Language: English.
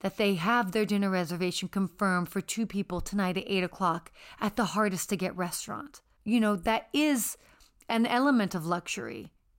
that they have their dinner reservation confirmed for two people tonight at eight o'clock at the hardest to get restaurant? You know, that is an element of luxury.